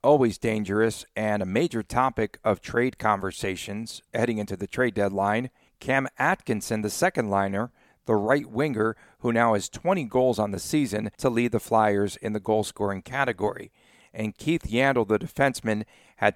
always dangerous and a major topic of trade conversations heading into the trade deadline. Cam Atkinson, the second liner, the right winger who now has 20 goals on the season to lead the Flyers in the goal scoring category. And Keith Yandel, the defenseman, had